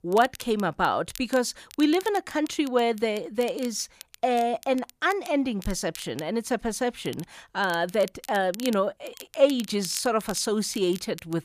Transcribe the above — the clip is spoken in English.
What came about? Because we live in a country where there there is. A, an unending perception, and it's a perception uh, that uh, you know, age is sort of associated